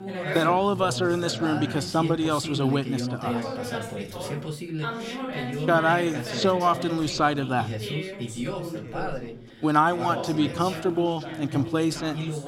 that all of us are in this room because somebody else was a witness to us. God, I so often lose sight of that. When I want to be comfortable and complacent,